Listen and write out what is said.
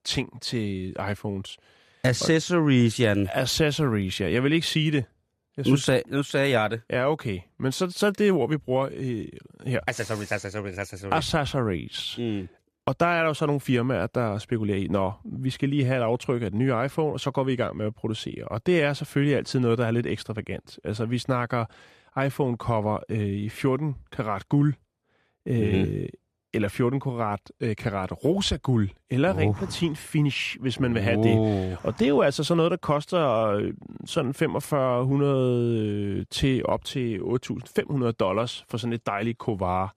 ting til iPhones. Accessories, og... Jan. Accessories, ja. Jeg vil ikke sige det. Jeg du synes, sag... Nu sagde jeg det. Ja, okay. Men så, så det er det det ord, vi bruger øh, her. Accessories, Accessories. accessories. accessories. Mm. Og der er jo så nogle firmaer, der spekulerer i, nå, vi skal lige have et aftryk af den nye iPhone, og så går vi i gang med at producere. Og det er selvfølgelig altid noget, der er lidt ekstravagant. Altså, vi snakker iPhone-cover i øh, 14 karat guld, øh, mm-hmm. eller 14 karat, øh, karat rosa guld, eller oh. ring-platin-finish, hvis man vil have oh. det. Og det er jo altså sådan noget, der koster øh, sådan 4500 øh, til op til 8500 dollars for sådan et dejligt kovar.